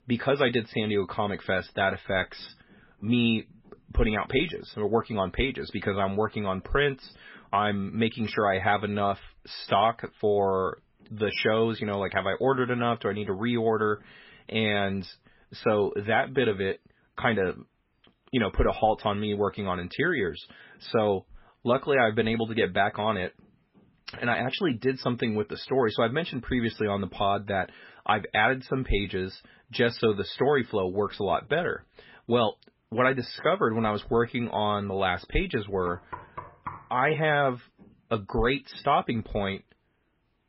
because I did San Diego Comic Fest, that affects me. Putting out pages or working on pages because I'm working on prints. I'm making sure I have enough stock for the shows. You know, like have I ordered enough? Do I need to reorder? And so that bit of it kind of, you know, put a halt on me working on interiors. So luckily I've been able to get back on it and I actually did something with the story. So I've mentioned previously on the pod that I've added some pages just so the story flow works a lot better. Well, what i discovered when i was working on the last pages were i have a great stopping point